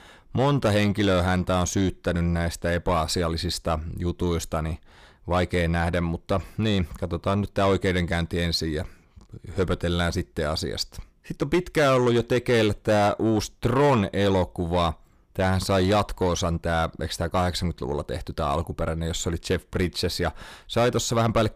monta henkilöä häntä on syyttänyt näistä epäasiallisista jutuista, niin vaikea nähdä, mutta niin, katsotaan nyt tämä oikeudenkäynti ensin ja höpötellään sitten asiasta. Sitten on pitkään ollut jo tekeillä tämä uusi Tron-elokuva. Tähän sai jatkoosan tämä, eikö tämä 80-luvulla tehty tämä alkuperäinen, jossa oli Jeff Bridges, ja sai tuossa vähän päälle